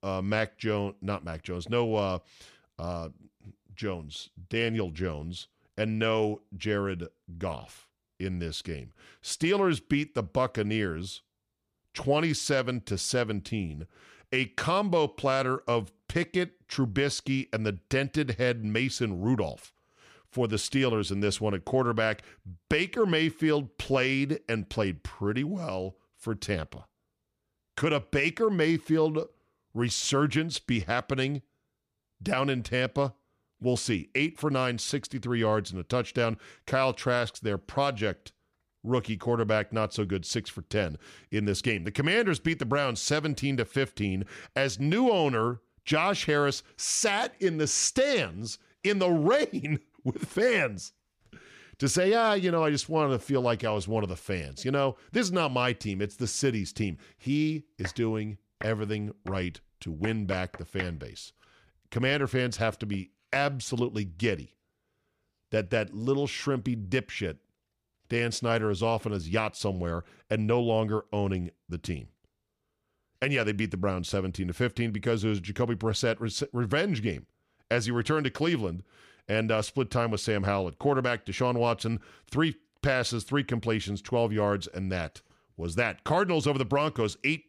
Mac Jones, not Mac Jones. No uh, uh, Jones, Daniel Jones, and no Jared Goff in this game. Steelers beat the Buccaneers twenty-seven to seventeen. A combo platter of Pickett, Trubisky, and the dented head Mason Rudolph for the Steelers in this one. At quarterback, Baker Mayfield played and played pretty well for Tampa. Could a Baker Mayfield resurgence be happening down in Tampa? We'll see. 8 for 9, 63 yards and a touchdown. Kyle Trask's their project rookie quarterback not so good, 6 for 10 in this game. The Commanders beat the Browns 17 to 15 as new owner Josh Harris sat in the stands in the rain with fans. To say, ah, you know, I just wanted to feel like I was one of the fans. You know, this is not my team; it's the city's team. He is doing everything right to win back the fan base. Commander fans have to be absolutely giddy that that little shrimpy dipshit Dan Snyder is off on his yacht somewhere and no longer owning the team. And yeah, they beat the Browns seventeen to fifteen because it was Jacoby Brissett re- revenge game as he returned to Cleveland and uh, split time with sam howlett quarterback deshaun watson three passes three completions 12 yards and that was that cardinals over the broncos